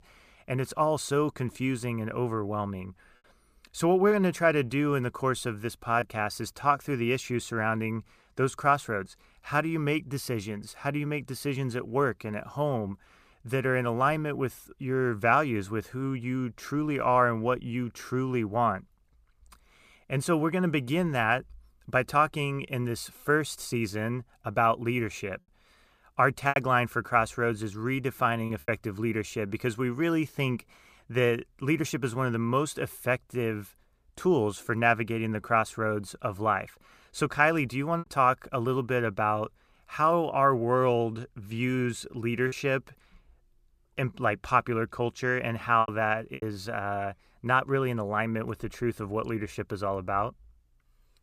and it's all so confusing and overwhelming so what we're going to try to do in the course of this podcast is talk through the issues surrounding those crossroads how do you make decisions how do you make decisions at work and at home that are in alignment with your values, with who you truly are and what you truly want. And so we're gonna begin that by talking in this first season about leadership. Our tagline for Crossroads is redefining effective leadership because we really think that leadership is one of the most effective tools for navigating the crossroads of life. So, Kylie, do you wanna talk a little bit about how our world views leadership? Like popular culture, and how that is uh, not really in alignment with the truth of what leadership is all about?